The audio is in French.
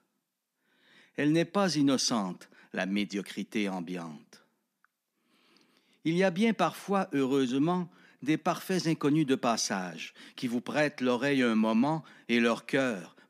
Elle n'est pas innocente, la médiocrité ambiante. Il y a bien parfois, heureusement, des parfaits inconnus de passage qui vous prêtent l'oreille un moment et leur cœur